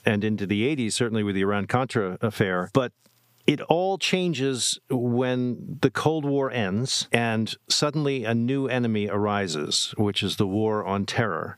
and into the 80s, certainly with the Iran Contra affair. But it all changes when the Cold War ends and suddenly a new enemy arises, which is the war on terror.